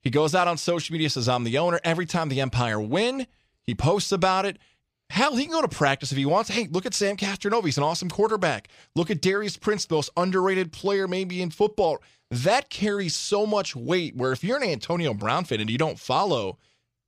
he goes out on social media, says I'm the owner every time the Empire win. He posts about it. Hell, he can go to practice if he wants. Hey, look at Sam Castronovi. he's an awesome quarterback. Look at Darius Prince, the most underrated player maybe in football. That carries so much weight. Where if you're an Antonio Brown fan and you don't follow.